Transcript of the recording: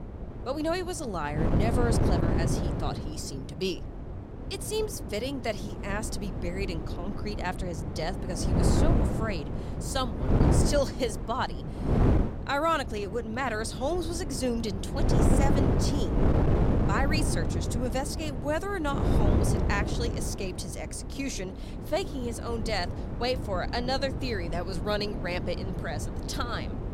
but we know he was a liar, never as clever as he thought he seemed to be. It seems fitting that he asked to be buried in concrete after his death because he was so afraid someone would steal his body. Ironically, it wouldn't matter, as Holmes was exhumed in 2017 by researchers to investigate whether or not Holmes had actually escaped his execution, faking his own death. Wait for it. another theory that was running rampant in press at the time.